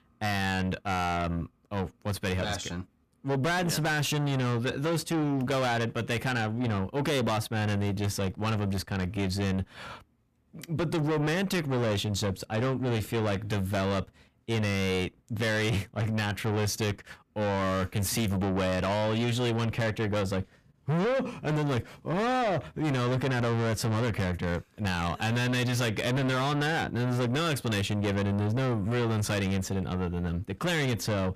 and, um, oh, what's Betty Hudson? Well, Brad and yeah. Sebastian, you know, th- those two go at it, but they kind of, you know, okay, boss man. And they just like, one of them just kind of gives in. But the romantic relationships, I don't really feel like develop in a very like naturalistic or conceivable way at all. Usually one character goes like, huh? And then like, oh, you know, looking at over at some other character now. And then they just like and then they're on that. And then there's like no explanation given and there's no real inciting incident other than them declaring it so.